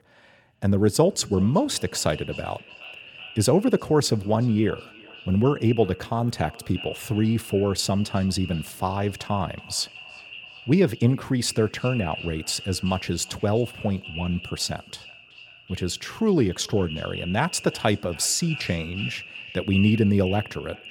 And the results we're most excited about is over the course of one year, when we're able to contact people three, four, sometimes even five times, we have increased their turnout rates as much as 12.1%. Which is truly extraordinary, and that's the type of sea change that we need in the electorate